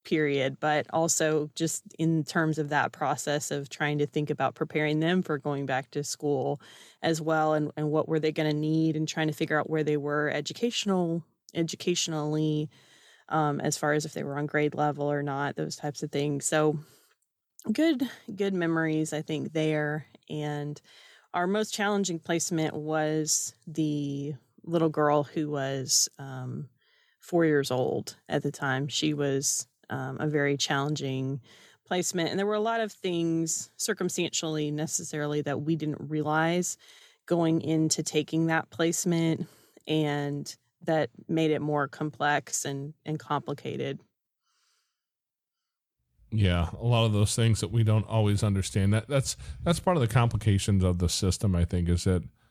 period. But also, just in terms of that process of trying to think about preparing them for going back to school as well and, and what were they going to need and trying to figure out where they were educational. Educationally, um, as far as if they were on grade level or not, those types of things. So, good, good memories, I think, there. And our most challenging placement was the little girl who was um, four years old at the time. She was um, a very challenging placement. And there were a lot of things, circumstantially, necessarily, that we didn't realize going into taking that placement. And that made it more complex and, and complicated. Yeah, a lot of those things that we don't always understand. That that's that's part of the complications of the system, I think, is that